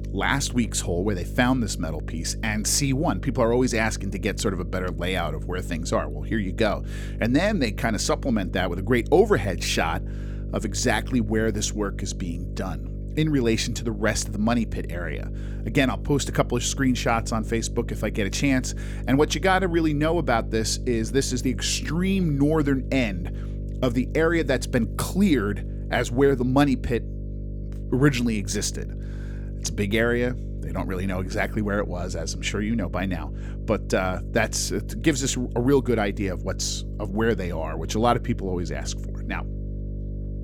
last week's hole where they found this metal piece, and C1. People are always asking to get sort of a better layout of where things are. Well, here you go. And then they kind of supplement that with a great overhead shot of exactly where this work is being done in relation to the rest of the money pit area again i'll post a couple of screenshots on facebook if i get a chance and what you gotta really know about this is this is the extreme northern end of the area that's been cleared as where the money pit originally existed it's a big area they don't really know exactly where it was as i'm sure you know by now but uh, that's it gives us a real good idea of what's of where they are which a lot of people always ask for now